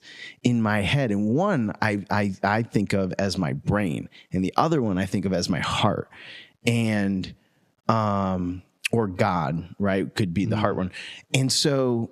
in my head. And one I I, I think of as my brain and the other one i think of as my heart and um, or god right could be mm-hmm. the heart one and so